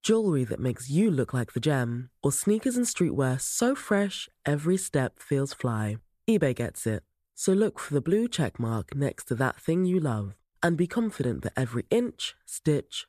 jewelry that makes you look like the gem, or sneakers and streetwear so fresh every step feels fly. eBay gets it. So look for the blue check mark next to that thing you love. And be confident that every inch, stitch,